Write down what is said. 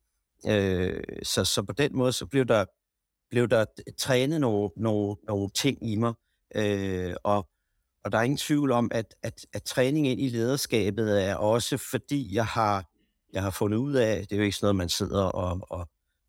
Øh, så, så, på den måde så blev, der, blev der trænet nogle, nogle, no ting i mig, øh, og, og, der er ingen tvivl om, at, at, at, træning ind i lederskabet er også fordi, jeg har, jeg har fundet ud af, det er jo ikke sådan noget, man sidder og, og,